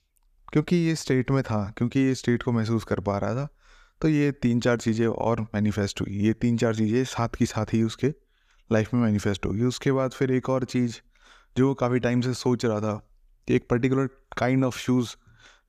क्योंकि ये स्टेट में था क्योंकि ये स्टेट को महसूस कर पा रहा था तो ये तीन चार चीज़ें और मैनिफेस्ट हुई ये तीन चार चीज़ें साथ की साथ ही उसके लाइफ में मैनीफेस्ट होगी उसके बाद फिर एक और चीज़ जो काफ़ी टाइम से सोच रहा था कि एक पर्टिकुलर काइंड ऑफ़ शूज़